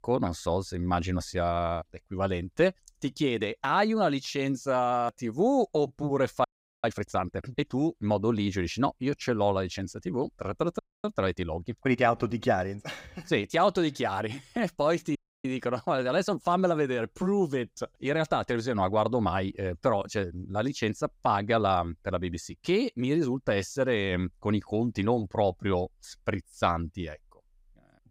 non so se immagino sia l'equivalente ti chiede, hai una licenza TV oppure fai il frizzante? E tu in modo leggero dici, no, io ce l'ho la licenza TV, tra tra, tra tra e ti loghi. Quindi ti autodichiari. Sì, ti autodichiari e poi ti dicono, adesso fammela vedere, prove it. In realtà la televisione non la guardo mai, eh, però cioè, la licenza paga la, per la BBC, che mi risulta essere con i conti non proprio sprizzanti, ecco.